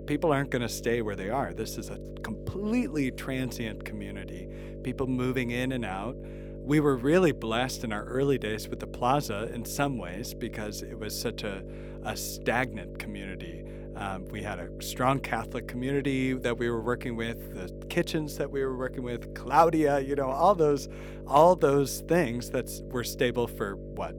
people aren't going to stay where they are this is a completely transient community people moving in and out we were really blessed in our early days with the plaza, in some ways, because it was such a, a stagnant community. Um, we had a strong Catholic community that we were working with, the kitchens that we were working with, Claudia, you know, all those, all those things. That's were stable for what